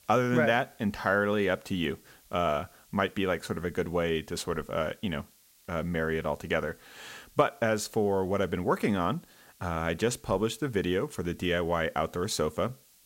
other than right. that, entirely up to you. Uh, might be like sort of a good way to sort of, uh, you know, uh, marry it all together. But as for what I've been working on, uh, I just published the video for the DIY outdoor sofa,